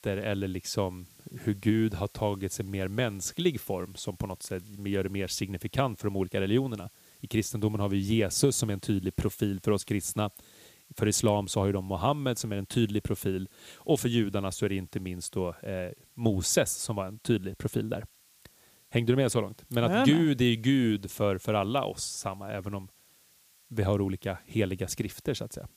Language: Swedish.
eller liksom hur Gud har tagit sig mer mänsklig form som på något sätt gör det mer signifikant för de olika religionerna. I kristendomen har vi Jesus som är en tydlig profil för oss kristna. För islam så har vi Mohammed som är en tydlig profil och för judarna så är det inte minst då, eh, Moses som var en tydlig profil. där. Hängde du med så långt? Men att äh, Gud är Gud för, för alla oss, samma, även om vi har olika heliga skrifter så att säga.